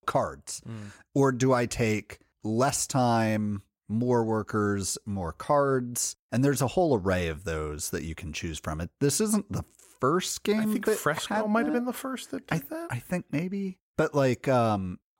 cards mm. or do i take less time more workers more cards and there's a whole array of those that you can choose from it this isn't the first game i think that fresco might have been the first that did. I, I think maybe but like um,